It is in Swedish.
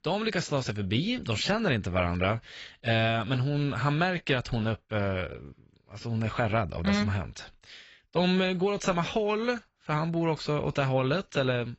De lyckas ta sig förbi, de känner inte varandra, eh, men hon, han märker att hon är upp alltså hon är skärrad av mm. det som har hänt. De går åt samma håll, för han bor också åt det hållet, eller